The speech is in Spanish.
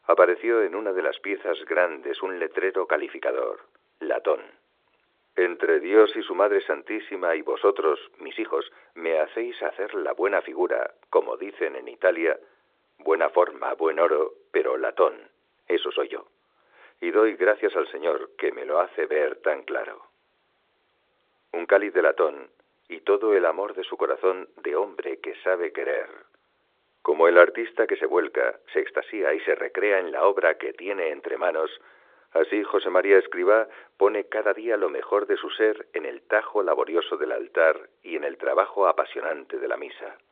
apareció en una de las piezas grandes un letrero calificador, latón. Entre Dios y su Madre Santísima y vosotros, mis hijos, me hacéis hacer la buena figura, como dicen en Italia, Buena forma, buen oro, pero latón, eso soy yo. Y doy gracias al Señor que me lo hace ver tan claro. Un cáliz de latón y todo el amor de su corazón de hombre que sabe querer. Como el artista que se vuelca, se extasía y se recrea en la obra que tiene entre manos, así José María Escribá pone cada día lo mejor de su ser en el tajo laborioso del altar y en el trabajo apasionante de la misa.